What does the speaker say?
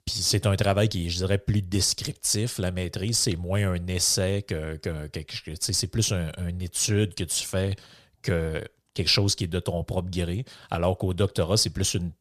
puis c'est un travail qui est, je dirais, plus descriptif. La maîtrise, c'est moins un essai que, que, que, que c'est plus un, une étude que tu fais que quelque chose qui est de ton propre gré. Alors qu'au doctorat, c'est plus une